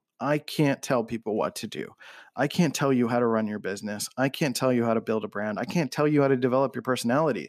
I can't tell people what to do. I can't tell you how to run your business. I can't tell you how to build a brand. I can't tell you how to develop your personality.